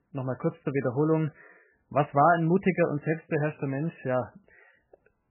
Nochmal kurz zur Wiederholung. Was war ein mutiger und selbstbeherrschter Mensch? Ja,